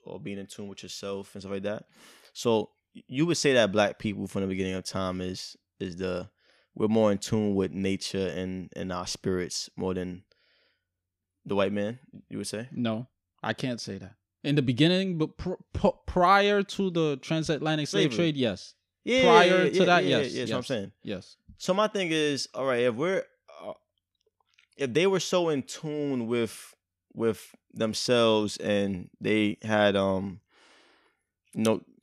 or being in tune with yourself and stuff like that so you would say that black people from the beginning of time is is the we're more in tune with nature and and our spirits more than the white man you would say no i can't say that in the beginning, but pr- pr- prior to the transatlantic slave trade, yes. Prior to that, yes. I'm saying. Yes. So, my thing is all right, if we're, uh, if they were so in tune with with themselves and they had um,